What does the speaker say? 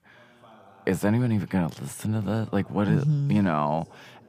is anyone even going to listen to this? Like, what mm-hmm. is, you know?